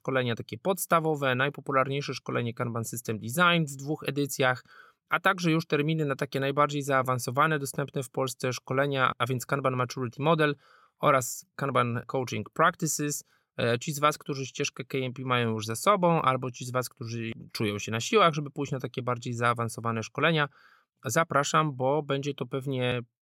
takie podstawowe, najpopularniejsze szkolenie Kanban System Design w dwóch edycjach, a także już terminy na takie najbardziej zaawansowane dostępne w Polsce szkolenia, a więc Kanban Maturity Model oraz Kanban Coaching Practices. Ci z Was, którzy ścieżkę KMP mają już za sobą, albo ci z Was, którzy czują się na siłach, żeby pójść na takie bardziej zaawansowane szkolenia. Zapraszam, bo będzie to pewnie